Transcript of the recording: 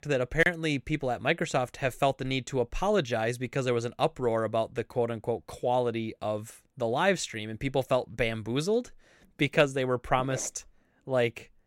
that apparently people at Microsoft have felt the need to apologize because there was an uproar about the quote unquote quality of the live stream, and people felt bamboozled because they were promised like